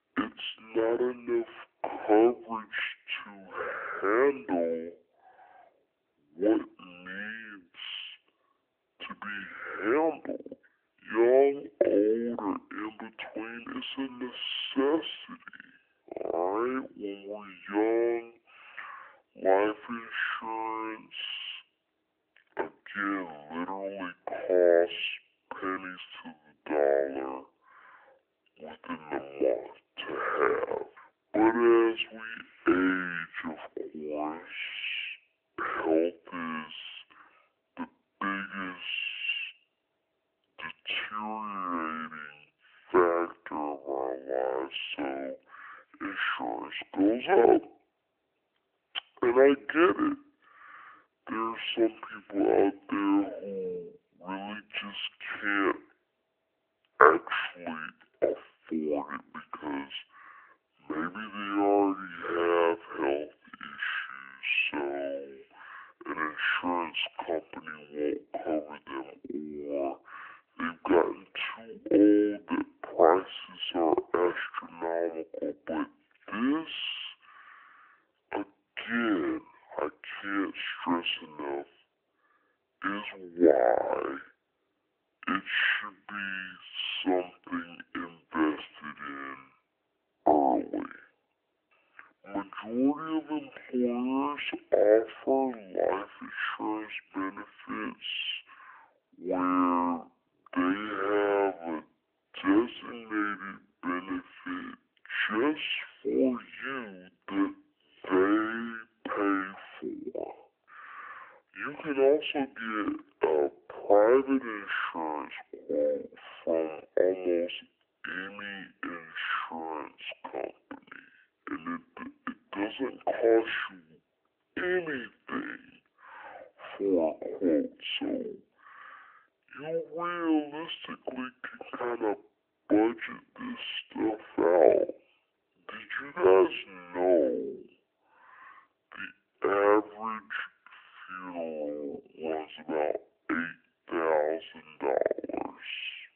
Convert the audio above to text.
it's not enough coverage to handle what needs to be handled. Young, old, or in between, it's a necessity. All right. When we're young, life insurance again literally costs pennies to the dollar within the month to have. But as we age, of course, health is the biggest deteriorating factor of our lives. So insurance goes up. And I get it. There are some people out there who really just can't actually afford it because maybe they already have health issues. So an insurance company won't cover them, or they've gotten too old that prices are astronomical. But this, again, I can't stress enough, is why it should be something invested in early. Majority of employers offer life insurance benefits where they have a designated benefit just for you that they pay for. You can also get a private insurance quote from almost any insurance company, and it, it doesn't cost you anything for a quote. So you realistically can kind of budget this stuff out. Did you guys know the average funeral runs about